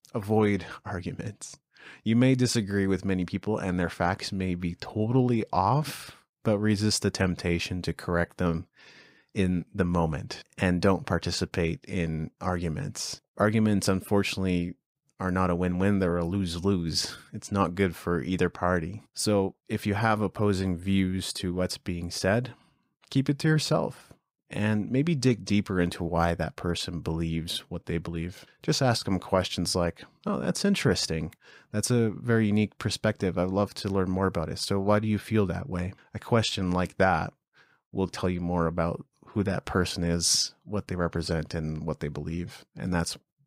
avoid arguments. You may disagree with many people and their facts may be totally off, but resist the temptation to correct them in the moment and don't participate in arguments. Arguments, unfortunately, are not a win win, they're a lose lose. It's not good for either party. So if you have opposing views to what's being said, keep it to yourself and maybe dig deeper into why that person believes what they believe. Just ask them questions like, oh, that's interesting. That's a very unique perspective. I'd love to learn more about it. So why do you feel that way? A question like that will tell you more about who that person is, what they represent, and what they believe. And that's